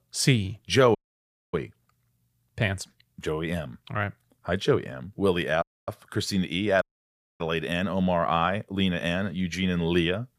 C, Joey, Pants, Joey M. All right. Hi, Joey M, Willie F, Christina E, Adelaide N, Omar I, Lena N, Eugene and Leah,